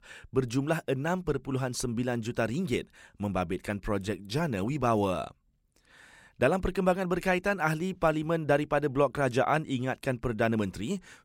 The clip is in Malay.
berjumlah 6.9 juta ringgit membabitkan projek Jana Wibawa. Dalam perkembangan berkaitan, ahli parlimen daripada blok kerajaan ingatkan Perdana Menteri